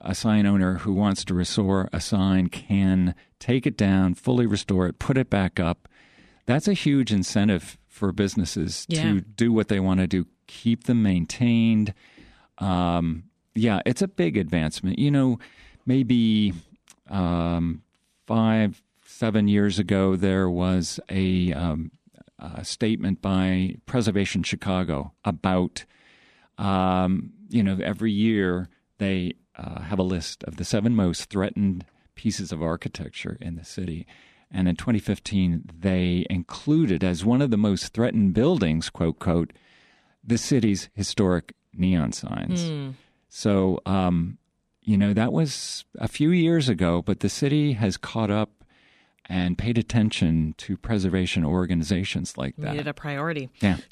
a sign owner who wants to restore a sign can take it down, fully restore it, put it back up. That's a huge incentive for businesses yeah. to do what they want to do, keep them maintained. Um, yeah, it's a big advancement. You know, maybe um, five, Seven years ago, there was a, um, a statement by Preservation Chicago about, um, you know, every year they uh, have a list of the seven most threatened pieces of architecture in the city. And in 2015, they included as one of the most threatened buildings, quote, quote, the city's historic neon signs. Mm. So, um, you know, that was a few years ago, but the city has caught up. And paid attention to preservation organizations like that. a priority. Yeah,